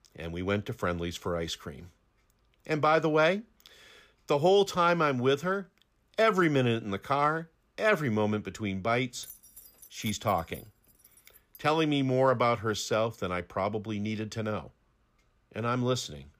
and we went to Friendly's for ice cream. And by the way, the whole time I'm with her, every minute in the car, every moment between bites, she's talking, telling me more about herself than I probably needed to know. And I'm listening,